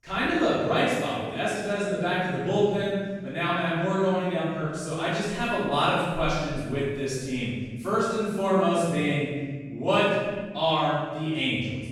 kind of a bright spot with estevez in the back of the bullpen but now matt moore going down hurts so i just have a lot of questions with this team first and foremost being what are the angels